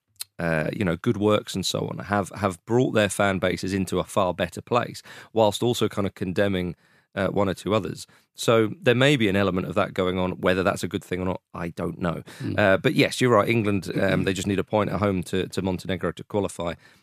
uh, you know, good works and so on, have have brought their fan bases into a far better place. Whilst also kind of condemning. Uh, one or two others, so there may be an element of that going on. Whether that's a good thing or not, I don't know. Mm. Uh, but yes, you're right. England, um, they just need a point at home to, to Montenegro to qualify.